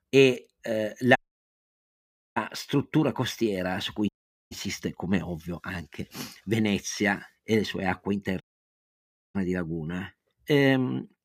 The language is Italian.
e eh, la struttura costiera su cui insiste come ovvio anche Venezia e le sue acque interne di laguna.